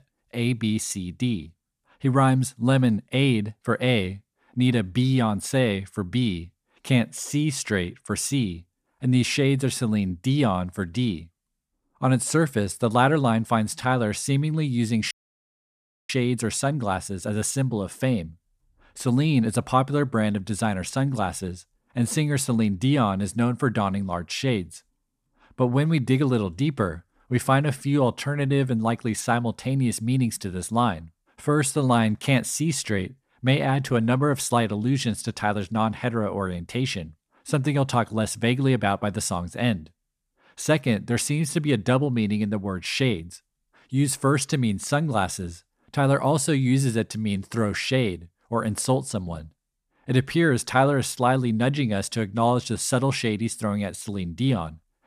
A, B, C, D. He rhymes lemon aid for A, need a Beyonce for B, can't see straight for C, and these shades are Celine Dion for D. On its surface, the latter line finds Tyler seemingly using shades or sunglasses as a symbol of fame. Celine is a popular brand of designer sunglasses, and singer Celine Dion is known for donning large shades. But when we dig a little deeper, we find a few alternative and likely simultaneous meanings to this line. First, the line, can't see straight, may add to a number of slight allusions to Tyler's non hetero orientation, something he'll talk less vaguely about by the song's end. Second, there seems to be a double meaning in the word shades. Used first to mean sunglasses, Tyler also uses it to mean throw shade or insult someone. It appears Tyler is slyly nudging us to acknowledge the subtle shade he's throwing at Celine Dion,